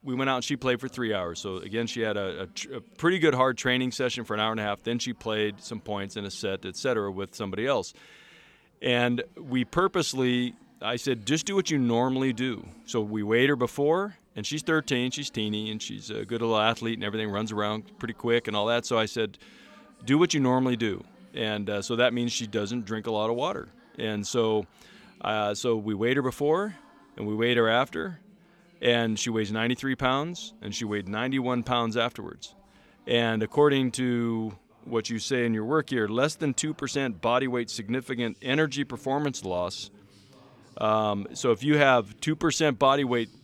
we went out and she played for three hours. So again, she had a, a, tr- a pretty good hard training session for an hour and a half. Then she played some points in a set, etc., with somebody else, and we purposely. I said, just do what you normally do. So we weighed her before, and she's thirteen, she's teeny, and she's a good little athlete, and everything runs around pretty quick and all that. So I said, Do what you normally do. And uh, so that means she doesn't drink a lot of water. And so, uh, so we weighed her before, and we weighed her after, and she weighs ninety three pounds, and she weighed ninety one pounds afterwards. And according to what you say in your work here, less than two percent body weight significant energy performance loss, um, so if you have 2% body weight